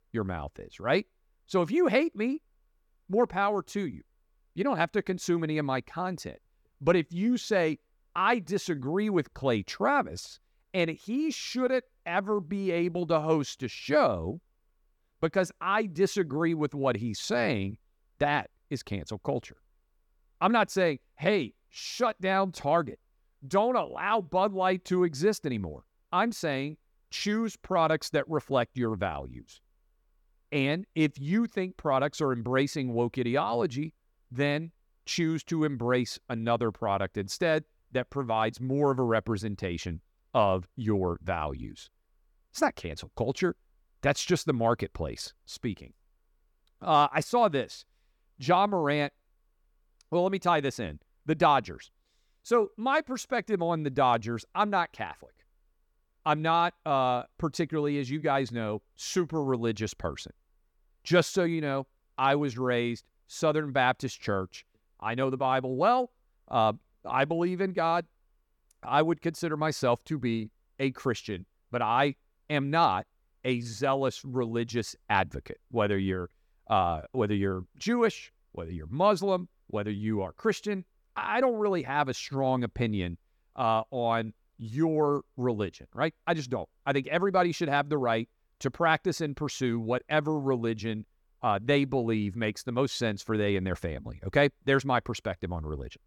your mouth is right so if you hate me more power to you you don't have to consume any of my content but if you say i disagree with clay travis and he shouldn't ever be able to host a show because I disagree with what he's saying, that is cancel culture. I'm not saying, hey, shut down Target. Don't allow Bud Light to exist anymore. I'm saying choose products that reflect your values. And if you think products are embracing woke ideology, then choose to embrace another product instead that provides more of a representation of your values. It's not cancel culture that's just the marketplace speaking uh, i saw this john morant well let me tie this in the dodgers so my perspective on the dodgers i'm not catholic i'm not uh, particularly as you guys know super religious person just so you know i was raised southern baptist church i know the bible well uh, i believe in god i would consider myself to be a christian but i am not a zealous religious advocate. Whether you're, uh, whether you're Jewish, whether you're Muslim, whether you are Christian, I don't really have a strong opinion uh, on your religion, right? I just don't. I think everybody should have the right to practice and pursue whatever religion uh, they believe makes the most sense for they and their family. Okay, there's my perspective on religion.